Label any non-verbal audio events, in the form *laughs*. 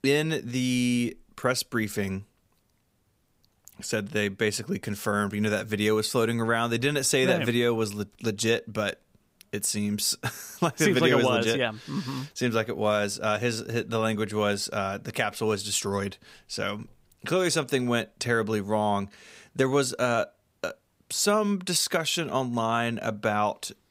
in the press briefing said they basically confirmed you know that video was floating around they didn't say right. that video was le- legit but it seems, *laughs* the seems like the video was legit. Yeah. Mm-hmm. Seems like it was. Uh, his, his The language was uh, the capsule was destroyed. So clearly something went terribly wrong. There was uh, uh, some discussion online about